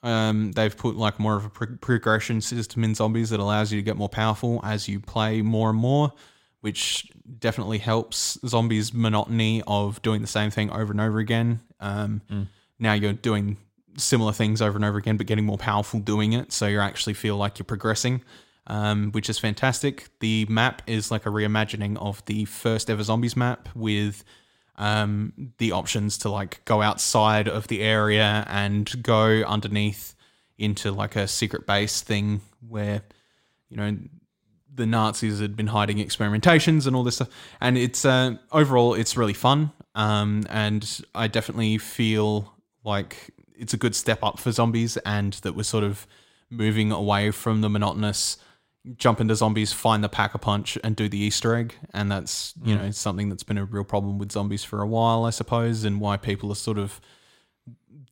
Um, they've put like more of a pre- progression system in Zombies that allows you to get more powerful as you play more and more, which definitely helps Zombies' monotony of doing the same thing over and over again. Um, mm. Now you're doing similar things over and over again but getting more powerful doing it so you actually feel like you're progressing um, which is fantastic the map is like a reimagining of the first ever zombies map with um, the options to like go outside of the area and go underneath into like a secret base thing where you know the nazis had been hiding experimentations and all this stuff and it's uh, overall it's really fun um and i definitely feel like it's a good step up for zombies and that we're sort of moving away from the monotonous jump into zombies, find the pack a punch and do the Easter egg. And that's, you mm. know, something that's been a real problem with zombies for a while, I suppose, and why people are sort of the